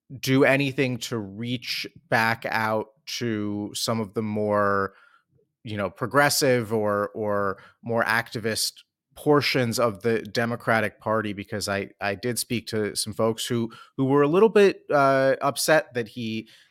do anything to reach back out to some of the more you know progressive or or more activist portions of the democratic party because i i did speak to some folks who who were a little bit uh upset that he